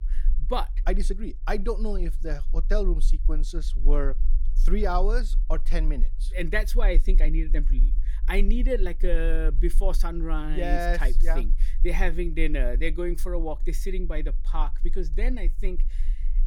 but I disagree. I don't know if the hotel room sequences were. 3 hours or 10 minutes. And that's why I think I needed them to leave. I needed like a before sunrise yes, type yeah. thing. They're having dinner, they're going for a walk, they're sitting by the park because then I think